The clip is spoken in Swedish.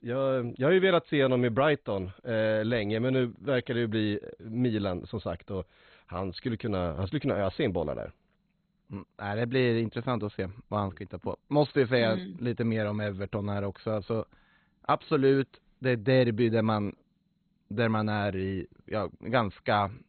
jag, jag har ju velat se honom i Brighton uh, länge, men nu verkar det ju bli Milan, som sagt, och han skulle kunna, han skulle kunna ösa in bollar där. Nej, det blir intressant att se vad han ska hitta på. Måste ju säga mm. lite mer om Everton här också. Alltså, absolut, det är derby där man, där man är i ja, ganska